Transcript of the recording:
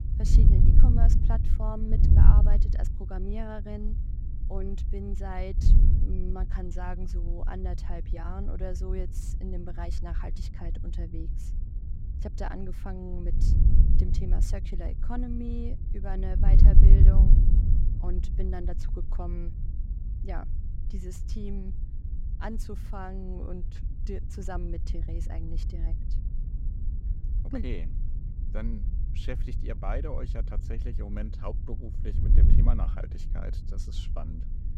verschiedenen E-Commerce-Plattformen mitgearbeitet als Programmiererin und bin seit, man kann sagen, so anderthalb Jahren oder so jetzt in dem Bereich Nachhaltigkeit unterwegs. Ich habe da angefangen mit dem Thema Circular Economy über eine Weiterbildung und bin dann dazu gekommen, ja, dieses Team anzufangen und di- zusammen mit Therese eigentlich direkt. Okay, hm. dann beschäftigt ihr beide euch ja tatsächlich im Moment hauptberuflich mit dem Thema Nachhaltigkeit. Das ist spannend.